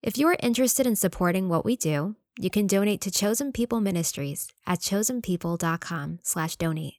If you are interested in supporting what we do, you can donate to Chosen People Ministries at chosenpeople.com/donate.